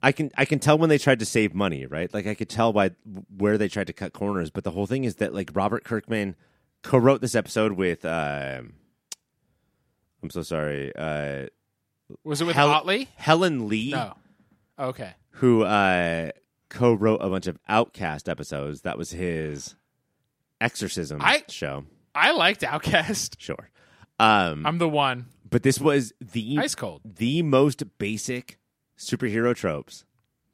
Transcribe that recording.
I can I can tell when they tried to save money, right? Like I could tell why where they tried to cut corners. But the whole thing is that like Robert Kirkman co-wrote this episode with. Uh, I'm so sorry. Uh, was it with Hotly Hel- Helen Lee? No. Okay. Who uh, co-wrote a bunch of Outcast episodes? That was his exorcism I, show. I liked Outcast. Sure, um, I'm the one. But this was the ice cold, the most basic superhero tropes.